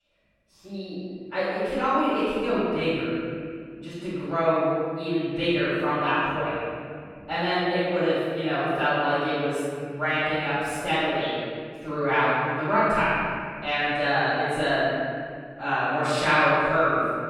he I, it could always it could go bigger, just to grow even bigger from that point. And then it would have, you know, felt like it was ramping up steadily throughout the runtime. And uh, it's a uh, more shallow curve